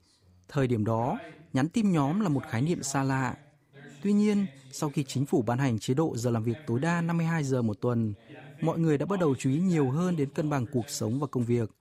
Thời điểm đó, nhắn tin nhóm là một khái niệm xa lạ. Tuy nhiên, sau khi chính phủ ban hành chế độ giờ làm việc tối đa 52 giờ một tuần mọi người đã bắt đầu chú ý nhiều hơn đến cân bằng cuộc sống và công việc.